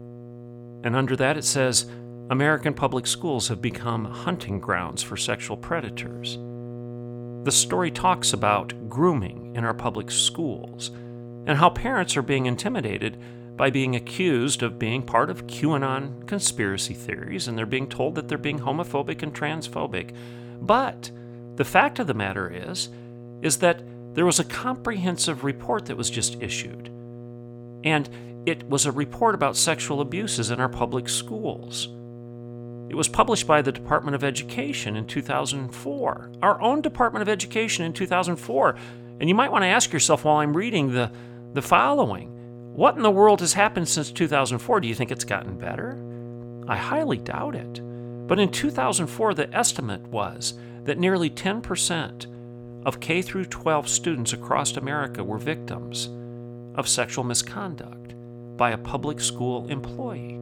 And under that it says American public schools have become hunting grounds for sexual predators. The story talks about grooming in our public schools and how parents are being intimidated by being accused of being part of QAnon conspiracy theories and they're being told that they're being homophobic and transphobic. But the fact of the matter is is that there was a comprehensive report that was just issued. And it was a report about sexual abuses in our public schools. It was published by the Department of Education in 2004, our own Department of Education in 2004. And you might want to ask yourself while I'm reading the, the following what in the world has happened since 2004 do you think it's gotten better? I highly doubt it. But in 2004 the estimate was that nearly 10% of K through 12 students across America were victims of sexual misconduct by a public school